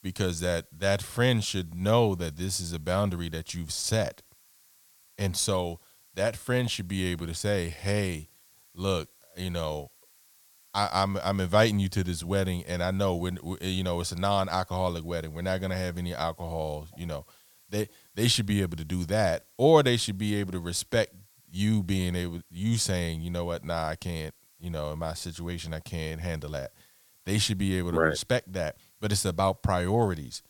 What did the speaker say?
because that that friend should know that this is a boundary that you've set and so That friend should be able to say, Hey, look, you know, I'm I'm inviting you to this wedding and I know when you know it's a non-alcoholic wedding. We're not gonna have any alcohol, you know. They they should be able to do that. Or they should be able to respect you being able you saying, you know what, nah, I can't, you know, in my situation I can't handle that. They should be able to respect that. But it's about priorities.